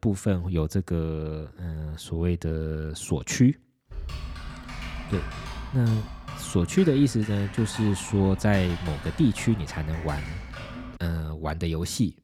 部分，有这个嗯、呃、所谓的锁区。对，那锁区的意思呢，就是说在某个地区你才能玩，嗯、呃，玩的游戏。